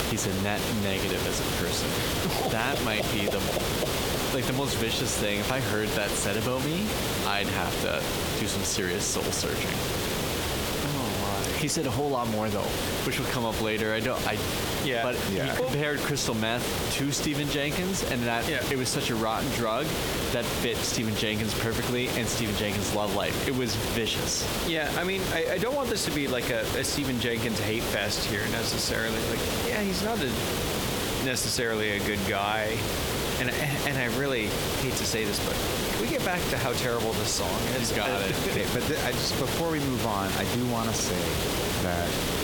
he's a net negative as a person that might be the like the most vicious thing if i heard that said about me i'd have to do some serious soul searching Oh my! He said a whole lot more though, which will come up later. I don't. I yeah. But yeah. he well, compared crystal meth to Stephen Jenkins, and that yeah. it was such a rotten drug that fit Stephen Jenkins perfectly and Stephen Jenkins' love life. It was vicious. Yeah, I mean, I, I don't want this to be like a, a Stephen Jenkins hate fest here necessarily. Like, yeah, he's not a necessarily a good guy, and I, and I really hate to say this but can we get back to how terrible this song is you got I, it okay but th- I just before we move on I do want to say that